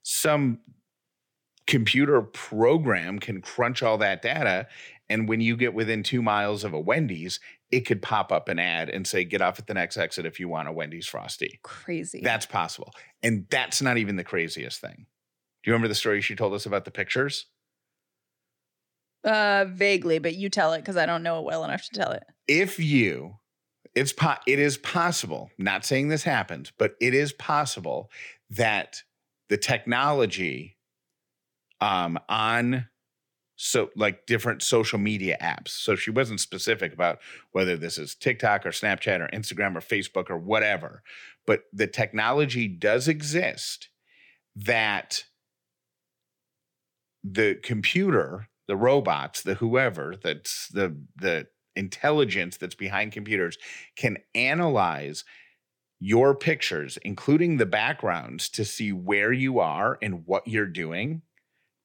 some computer program can crunch all that data. And when you get within two miles of a Wendy's, it could pop up an ad and say, Get off at the next exit if you want a Wendy's Frosty. Crazy. That's possible. And that's not even the craziest thing. Do you remember the story she told us about the pictures? uh vaguely but you tell it because i don't know it well enough to tell it if you it's po it is possible not saying this happened but it is possible that the technology um on so like different social media apps so she wasn't specific about whether this is tiktok or snapchat or instagram or facebook or whatever but the technology does exist that the computer the robots, the whoever that's the, the intelligence that's behind computers can analyze your pictures, including the backgrounds, to see where you are and what you're doing.